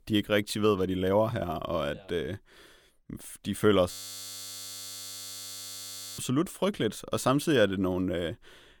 de ikke rigtig ved, hvad de laver her, og at ja. øh, de føler absolut frygteligt, og samtidig er det nogle, øh,